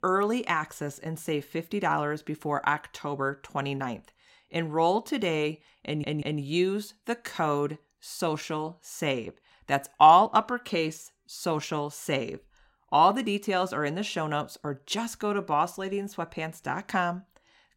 early access and save $50 before October 29th. Enroll today and use the code Social Save. That's all uppercase Social Save. All the details are in the show notes, or just go to bossladyandsweatpants.com,